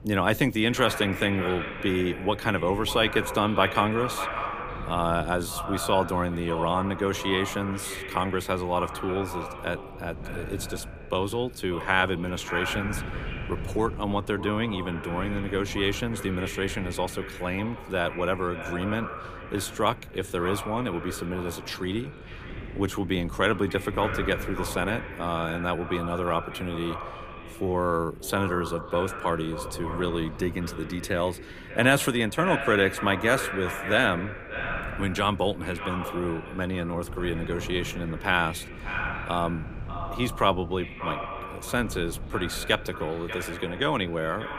you know, I think the interesting thing will be what kind of oversight gets done by Congress. Uh, as we saw during the Iran negotiations, Congress has a lot of tools at, at its disposal to have administrations report on what they're doing, even during the negotiations. The administration has also claimed that whatever agreement is struck, if there is one, it will be submitted as a treaty. Which will be incredibly difficult to get through the Senate. Uh, and that will be another opportunity for senators of both parties to really dig into the details. And as for the internal critics, my guess with them, I mean, John Bolton has been through many a North Korea negotiation in the past. Um, he's probably, my sense is, pretty skeptical that this is going to go anywhere uh,